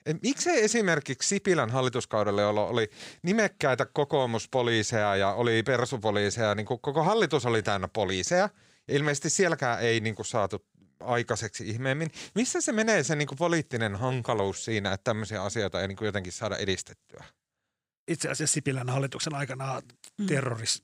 Miksi esimerkiksi Sipilän hallituskaudelle olo oli nimekkäitä kokoomuspoliiseja ja oli persupoliiseja, niin kuin koko hallitus oli täynnä poliiseja. Ilmeisesti sielläkään ei niin kuin saatu aikaiseksi ihmeemmin. Missä se menee se niin kuin poliittinen hankaluus siinä, että tämmöisiä asioita ei niin kuin jotenkin saada edistettyä? Itse asiassa Sipilän hallituksen aikana hmm.